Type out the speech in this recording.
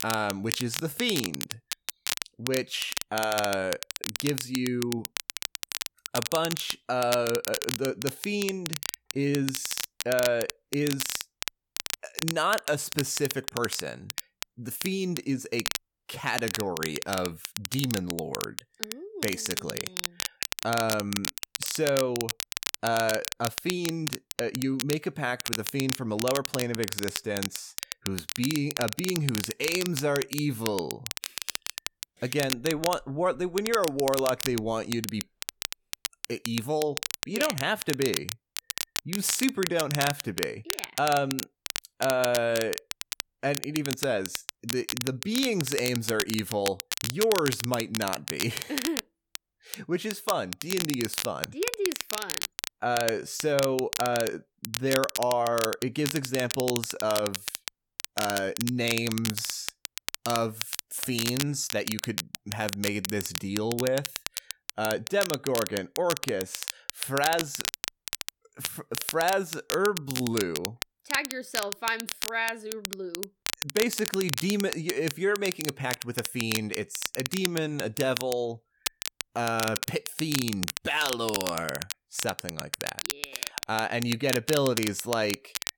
which is the fiend, which uh gives you a bunch uh, uh the the fiend is uh is not a specific person. the fiend is a category of demon lord Ooh. basically um so uh, a fiend. Uh, you make a pact with a fiend from a lower plane of existence, whose being a being whose aims are evil. Again, they want war. They- when you're a warlock, they want you to be evil. But you yeah. don't have to be. You super don't have to be. Yeah. Um. Uh. And it even says the the being's aims are evil. Yours might not be. Which is fun. D and D is fun. D D is fun. Uh, so, uh, there are- it gives examples of, uh, names of fiends that you could have made this deal with. Uh, Demogorgon, Orcus, Fraz- fraz Urblu. Tag yourself, I'm fraz blue Basically, demon- if you're making a pact with a fiend, it's a demon, a devil, uh, pit fiend, Balor- something like that yeah. uh, and you get abilities like